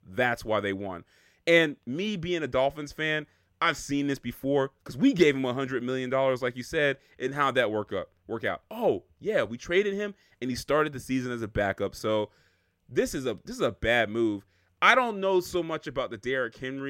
That's why they won. And me being a Dolphins fan, I've seen this before because we gave him 100 million dollars, like you said. And how'd that work up? Work out? Oh yeah, we traded him and he started the season as a backup. So this is a this is a bad move. I don't know so much about the Derrick